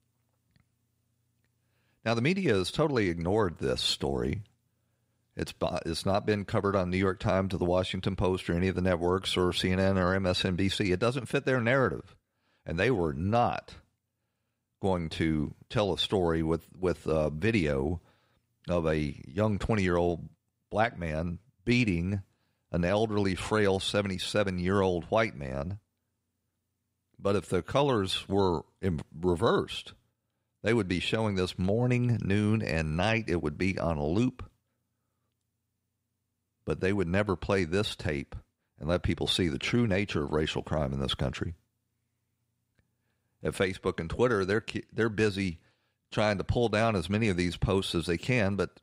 now, the media has totally ignored this story. It's it's not been covered on New York Times or the Washington Post or any of the networks or CNN or MSNBC. It doesn't fit their narrative. And they were not going to tell a story with, with a video of a young 20 year old black man beating an elderly, frail 77 year old white man. But if the colors were reversed, they would be showing this morning, noon, and night. It would be on a loop, but they would never play this tape and let people see the true nature of racial crime in this country. At Facebook and Twitter, they're they're busy trying to pull down as many of these posts as they can, but